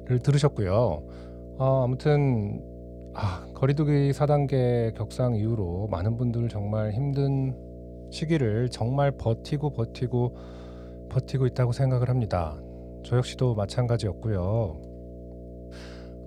들으셨고요. 어, 아무튼, 아, 거리두기 4단계 격상 이후로 많은 분들 정말 힘든 시기를 정말 버티고 버티고 버티고 있다고 생각을 합니다. 저 역시도 마찬가지였고요.